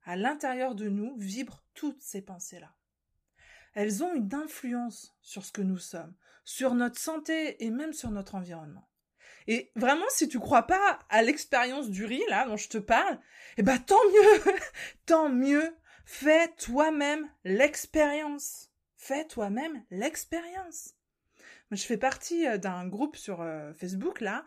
à l'intérieur de nous vibrent toutes ces pensées-là. Elles ont une influence sur ce que nous sommes, sur notre santé et même sur notre environnement. Et vraiment, si tu ne crois pas à l'expérience du riz, là, dont je te parle, eh ben tant mieux, tant mieux, fais toi-même l'expérience, fais toi-même l'expérience. Je fais partie d'un groupe sur euh, Facebook, là,